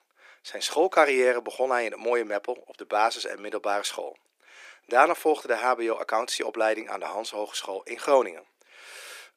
Zijn schoolcarrière begon hij in het mooie Meppel op de basis- en middelbare school. Daarna volgde de HBO Accountancyopleiding aan de Hans Hogeschool in Groningen.